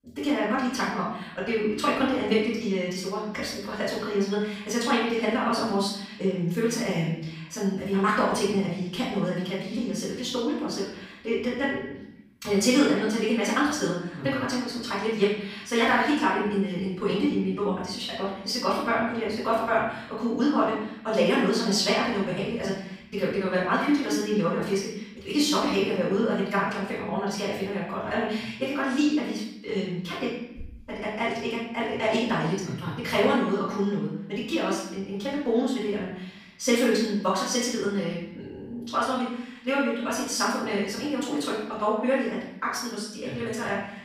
det kan jeg godt lide tanken om. Og det er jo, jeg tror ikke kun, det er anvendeligt i de store katastrofer, atomkrig osv. Altså, jeg tror egentlig, det handler også om vores øhm, følelse af, sådan, at vi har magt over tingene, at vi kan noget, at vi kan hvile i os selv, at vi kan stole på os selv. Det, den... den tillid, at vi er nødt til at ligge en masse andre steder. Den kunne jeg godt tænke mig, at vi skulle trække lidt hjem. Så ja, der er der helt klart en, en, en pointe i min bog om, at det synes jeg er godt. Jeg synes, det er godt for børn at kunne det her. Jeg synes, det er godt for børn at kunne udholde og lære noget, som er svært eller ubehageligt. Altså, det, kan jo, det kan jo være meget hyggeligt at sidde i en jolle og fiske, men det er jo ikke så behageligt at være ude og hente garn kl. 5 om morgenen, når det sker i fingrene og er koldt og alt muligt. Jeg kan godt lide, at vi øh, kan det. At, at, alt, ikke, at alt er ikke dejligt. Mm. Det kræver noget og kunne noget. Men det giver også en, en kæmpe bonus ved det, at man selvfølelsen vokser, selvtilliden. jeg øh, tror også, nu at vi, lever vi også i et samfund, med, som egentlig er utroligt trygt, og dog hører vi, at angsten hos de enkelte ja. mennesker ja. Er,